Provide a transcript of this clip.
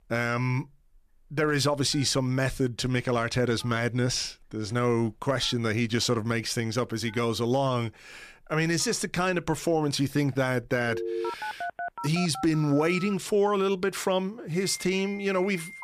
um there is obviously some method to Mikel Arteta's madness. There's no question that he just sort of makes things up as he goes along. I mean, is this the kind of performance you think that that he's been waiting for a little bit from his team? You know, we've